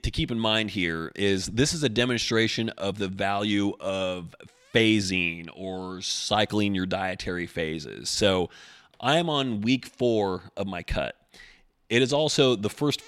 to keep in mind here is this is a demonstration of the value of phasing or cycling your dietary phases. So I am on week four of my cut. It is also the first